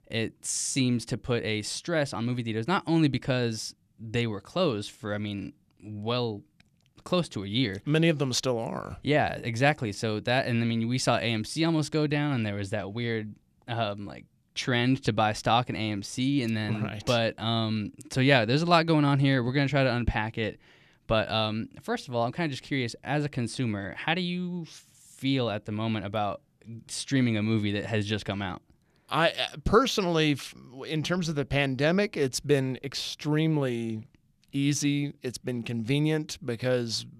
it seems to put a stress on movie theaters, not only because they were closed for i mean well close to a year many of them still are yeah exactly so that and i mean we saw amc almost go down and there was that weird um like trend to buy stock in amc and then right. but um so yeah there's a lot going on here we're going to try to unpack it but um first of all i'm kind of just curious as a consumer how do you feel at the moment about streaming a movie that has just come out i personally in terms of the pandemic it's been extremely easy it's been convenient because